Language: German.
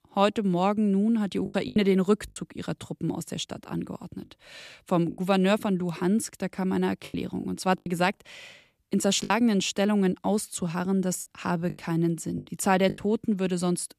Heute Morgen nun hat die Ukraine den Rückzug ihrer Truppen aus der Stadt angeordnet. Vom Gouverneur von Luhansk, da kam eine Erklärung. Und zwar hat er gesagt, in zerschlagenen Stellungen auszuharren, das habe keinen Sinn. Die Zahl der Toten würde sonst